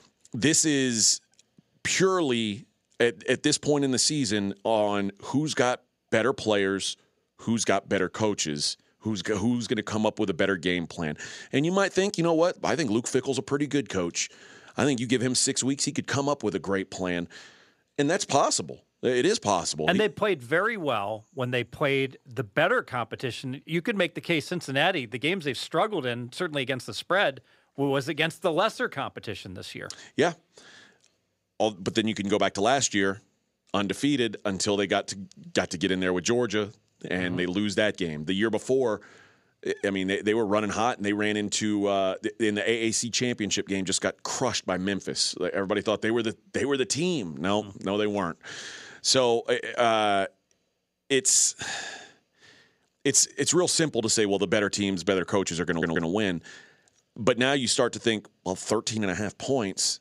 this is purely at, at this point in the season on who's got. Better players, who's got better coaches who's who's going to come up with a better game plan? And you might think, you know what? I think Luke Fickles a pretty good coach. I think you give him six weeks he could come up with a great plan and that's possible. It is possible. And he, they played very well when they played the better competition. You could make the case Cincinnati, the games they've struggled in certainly against the spread was against the lesser competition this year. Yeah. All, but then you can go back to last year. Undefeated until they got to got to get in there with Georgia and mm-hmm. they lose that game. The year before, I mean, they, they were running hot and they ran into uh, in the AAC championship game just got crushed by Memphis. Everybody thought they were the they were the team. No, mm-hmm. no, they weren't. So uh, it's it's it's real simple to say, well, the better teams, better coaches are gonna win. But now you start to think, well, 13 and a half points.